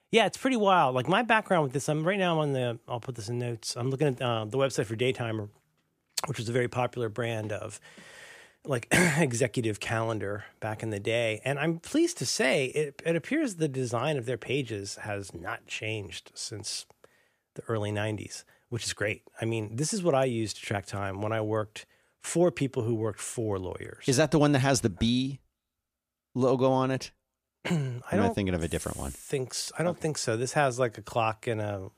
yeah it's pretty wild like my background with this i'm right now I'm on the i'll put this in notes i'm looking at uh, the website for daytimer which is a very popular brand of like executive calendar back in the day, and I'm pleased to say it—it it appears the design of their pages has not changed since the early '90s, which is great. I mean, this is what I used to track time when I worked for people who worked for lawyers. Is that the one that has the B logo on it? I'm thinking of a different one. Think, I don't okay. think so. This has like a clock and a